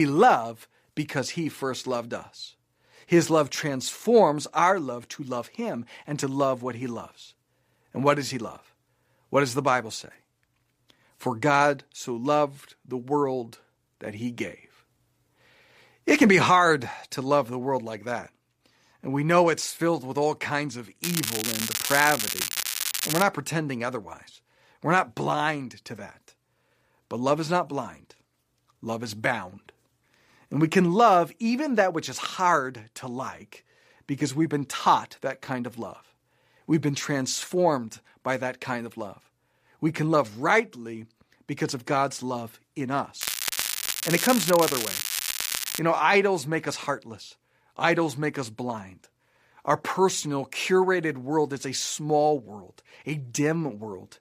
love because he first loved us. His love transforms our love to love him and to love what he loves. And what does he love? What does the Bible say? For God so loved the world that he gave. It can be hard to love the world like that. And we know it's filled with all kinds of evil and depravity. And we're not pretending otherwise. We're not blind to that. But love is not blind, love is bound. And we can love even that which is hard to like because we've been taught that kind of love. We've been transformed by that kind of love. We can love rightly because of God's love in us. And it comes no other way. You know, idols make us heartless. Idols make us blind. Our personal curated world is a small world, a dim world,